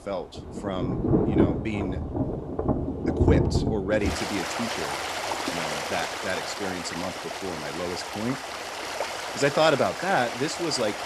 felt from, you know, being equipped or ready to be a teacher you know that that experience a month before my lowest point as i thought about that this was like